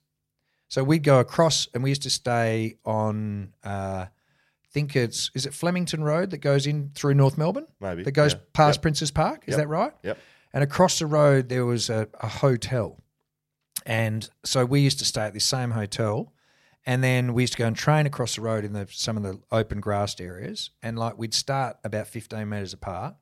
So we'd go across, and we used to stay on. Uh, I Think it's is it Flemington Road that goes in through North Melbourne? Maybe that goes yeah. past yep. Princess Park. Is yep. that right? Yep. And across the road there was a, a hotel, and so we used to stay at the same hotel. And then we used to go and train across the road in the, some of the open grassed areas. And like, we'd start about 15 meters apart